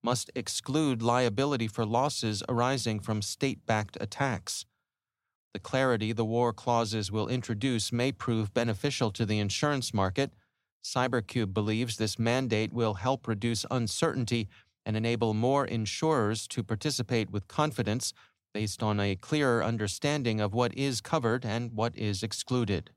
must exclude liability for losses arising from state backed attacks. The clarity the war clauses will introduce may prove beneficial to the insurance market. CyberCube believes this mandate will help reduce uncertainty. And enable more insurers to participate with confidence based on a clearer understanding of what is covered and what is excluded.